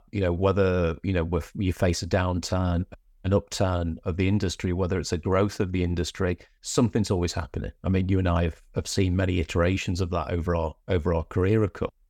you know, whether, you know, you face a downturn, an upturn of the industry, whether it's a growth of the industry, something's always happening. I mean, you and I have, have seen many iterations of that over our, over our career, of